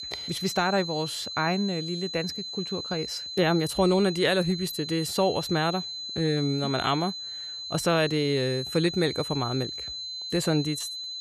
hvis vi starter i vores egen øh, lille danske kulturkreds? Jamen jeg tror, at nogle af de allerhyppigste, det er sorg og smerter, øh, når man ammer. Og så er det øh, for lidt mælk og for meget mælk. Det er sådan de